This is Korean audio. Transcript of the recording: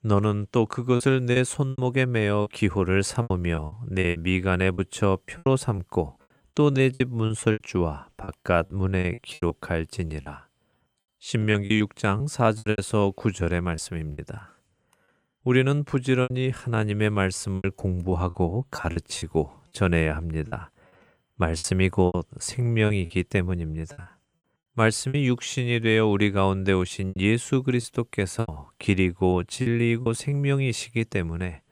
너는 또 그것을 내 손목에 매어 기호를 삼으며 내 미간에 붙여 표로 삼고, 또내집 문설주와 바깥 문에 기록할지니라. 신명기 6장 4절에서 9절의 말씀입니다. 우리는 부지런히 하나님의 말씀을 공부하고 가르치고 전해야 합니다. 말씀이 곧 생명이기 때문입니다. 말씀이 육신이 되어 우리 가운데 오신 예수 그리스도께서 길이고 진리이고 생명이시기 때문에